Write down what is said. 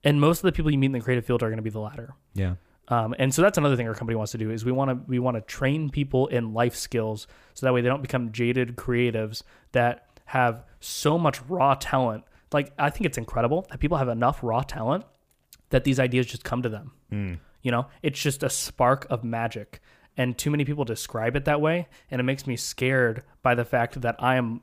And most of the people you meet in the creative field are going to be the latter. Yeah. Um, and so that's another thing our company wants to do is we want to we want to train people in life skills so that way they don't become jaded creatives that have so much raw talent. Like I think it's incredible that people have enough raw talent that these ideas just come to them. Mm. You know, it's just a spark of magic. And too many people describe it that way. And it makes me scared by the fact that I am